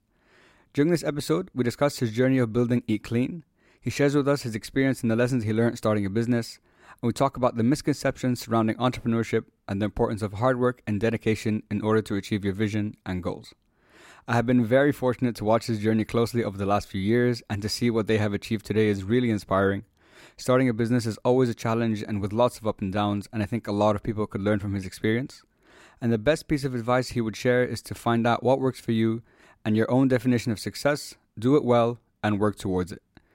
During this episode, we discussed his journey of building Eat Clean. He shares with us his experience and the lessons he learned starting a business, and we talk about the misconceptions surrounding entrepreneurship and the importance of hard work and dedication in order to achieve your vision and goals. I have been very fortunate to watch his journey closely over the last few years and to see what they have achieved today is really inspiring. Starting a business is always a challenge and with lots of up and downs, and I think a lot of people could learn from his experience. And the best piece of advice he would share is to find out what works for you and your own definition of success, do it well, and work towards it.